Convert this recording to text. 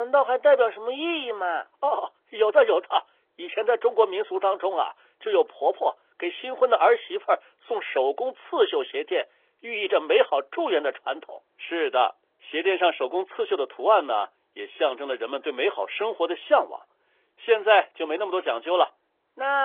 道还代表什么意义吗？哦，有的，有的。以前在中国民俗当中啊，就有婆婆给新婚的儿媳妇儿送手工刺绣鞋垫，寓意着美好祝愿的传统。是的，鞋垫上手工刺绣的图案呢，也象征了人们对美好生活的向往。现在就没那么多讲究了。那